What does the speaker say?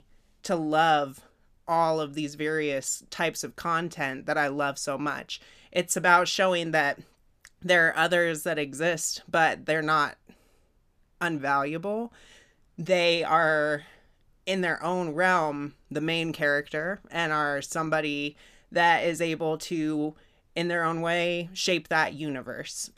to love all of these various types of content that I love so much. It's about showing that there are others that exist but they're not unvaluable. They are in their own realm, the main character, and are somebody that is able to, in their own way, shape that universe.